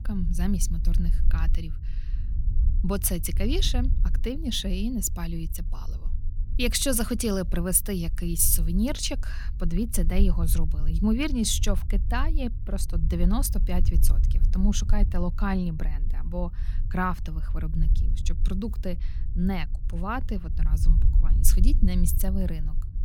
замість моторних катерів, бо це цікавіше, активніше і не спалюється паливо. Якщо захотіли привезти якийсь сувенірчик, подивіться, де його зробили. Ймовірність, що в Китаї просто 95%. Тому шукайте локальні бренди або крафтових виробників, щоб продукти не купувати в одноразовому пакуванні. Сходіть на місцевий ринок.